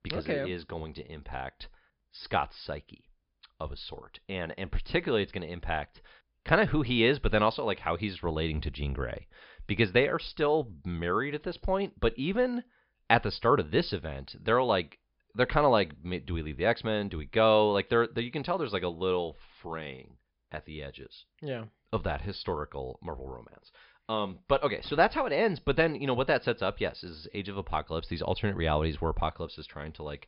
because okay. it is going to impact Scott's psyche, of a sort, and and particularly it's going to impact kind of who he is, but then also like how he's relating to Jean Grey, because they are still married at this point. But even at the start of this event, they're like they're kind of like, do we leave the X Men? Do we go? Like they're, they're you can tell there's like a little fraying at the edges. Yeah of that historical marvel romance um, but okay so that's how it ends but then you know what that sets up yes is age of apocalypse these alternate realities where apocalypse is trying to like